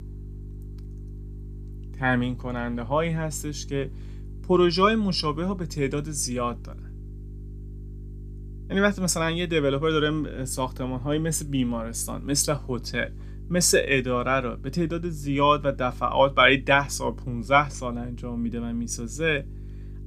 تمین کننده هایی هستش که پروژه های مشابه ها به تعداد زیاد دارن یعنی وقتی مثلا یه دیولپر داره ساختمان های مثل بیمارستان مثل هتل مثل اداره رو به تعداد زیاد و دفعات برای 10 سال 15 سال انجام میده و میسازه